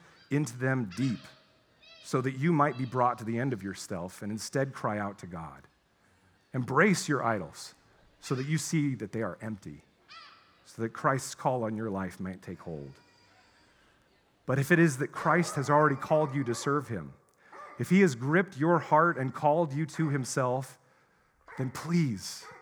into them deep so that you might be brought to the end of yourself and instead cry out to God. Embrace your idols so that you see that they are empty, so that Christ's call on your life might take hold. But if it is that Christ has already called you to serve him, if he has gripped your heart and called you to himself, then please,